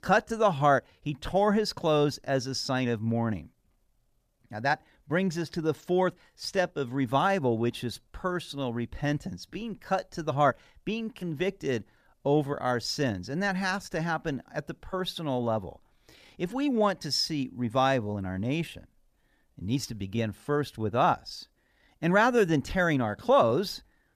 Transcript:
cut to the heart. He tore his clothes as a sign of mourning. Now, that brings us to the fourth step of revival, which is personal repentance, being cut to the heart, being convicted over our sins. And that has to happen at the personal level. If we want to see revival in our nation, it needs to begin first with us. And rather than tearing our clothes,